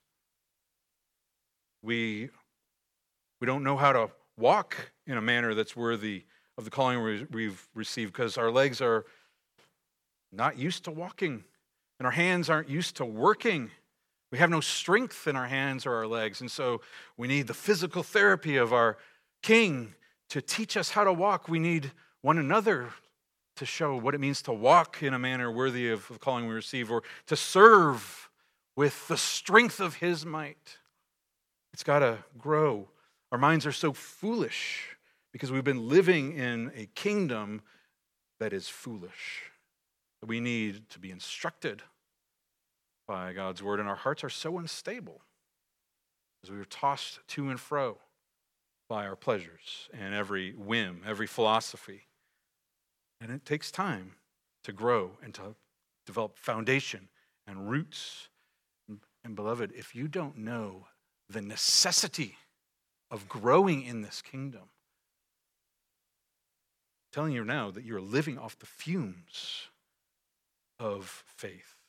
We, we don't know how to walk in a manner that's worthy of the calling we've received because our legs are not used to walking and our hands aren't used to working. We have no strength in our hands or our legs, and so we need the physical therapy of our King to teach us how to walk. We need one another to show what it means to walk in a manner worthy of the calling we receive or to serve with the strength of His might. It's got to grow. Our minds are so foolish because we've been living in a kingdom that is foolish. We need to be instructed. By God's word, and our hearts are so unstable as we are tossed to and fro by our pleasures and every whim, every philosophy, and it takes time to grow and to develop foundation and roots. And beloved, if you don't know the necessity of growing in this kingdom, I'm telling you now that you're living off the fumes of faith.